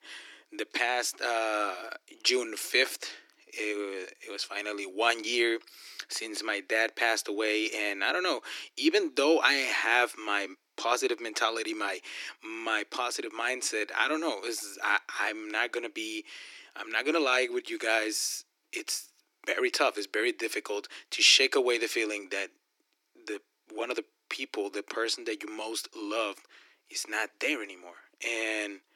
the past uh, June fifth. It, it was finally one year. Since my dad passed away and I don't know. Even though I have my positive mentality, my my positive mindset, I don't know. Is I'm not gonna be I'm not gonna lie with you guys. It's very tough, it's very difficult to shake away the feeling that the one of the people, the person that you most love, is not there anymore. And